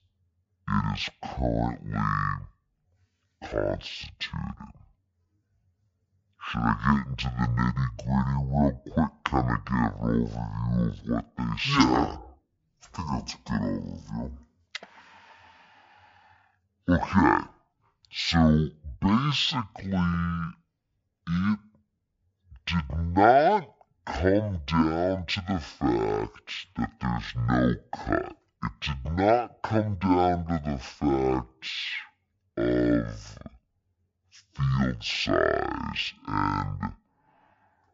it is currently constituted. Should I get into the nitty-gritty real quick, kind of give an overview of what they said? Yeah, I think that's a good overview. Okay. So basically, it did not come down to the fact that there's no cut. It did not come down to the fact of field size and